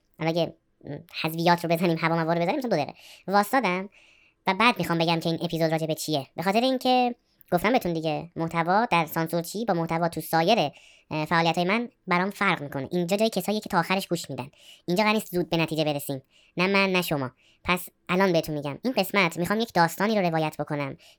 اگه هزویات رو بزنیم هوا موا رو بزنیم مثلا دو دقیقه واسادم و بعد میخوام بگم که این اپیزود راجع به چیه این که به خاطر اینکه گفتم بهتون دیگه محتوا در سانسور چی با محتوا تو سایر فعالیت های من برام فرق میکنه اینجا جای کساییه که تا آخرش گوش میدن اینجا قر نیست زود به نتیجه برسیم نه من نه شما پس الان بهتون میگم این قسمت میخوام یک داستانی رو روایت بکنم